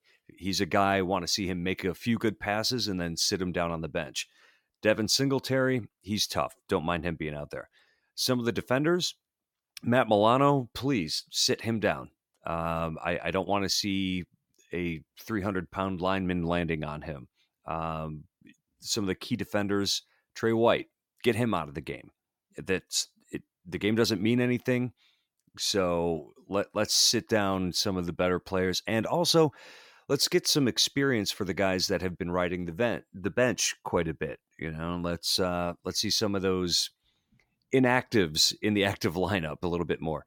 He's a guy I want to see him make a few good passes and then sit him down on the bench. Devin Singletary, he's tough. Don't mind him being out there. Some of the defenders. Matt Milano, please sit him down. Um, I, I don't want to see a 300-pound lineman landing on him. Um, some of the key defenders, Trey White, get him out of the game. That's, it the game doesn't mean anything. So let us sit down some of the better players, and also let's get some experience for the guys that have been riding the vent the bench quite a bit. You know, let's uh, let's see some of those. Inactives in the active lineup a little bit more.